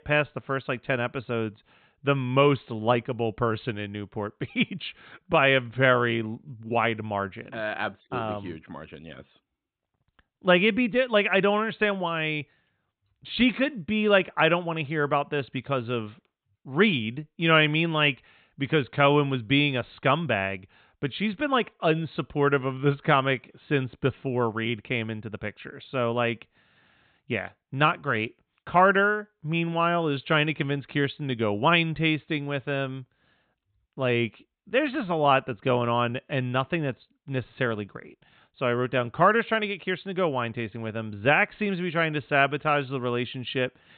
past the first like 10 episodes, the most likable person in Newport Beach by a very wide margin. Uh, absolutely um, huge margin, yes. Like, it'd be de- like, I don't understand why she could be like, I don't want to hear about this because of Reed. You know what I mean? Like, because Cohen was being a scumbag, but she's been like unsupportive of this comic since before Reed came into the picture. So, like, yeah, not great. Carter, meanwhile, is trying to convince Kirsten to go wine tasting with him. Like, there's just a lot that's going on and nothing that's necessarily great. So I wrote down Carter's trying to get Kirsten to go wine tasting with him. Zach seems to be trying to sabotage the relationship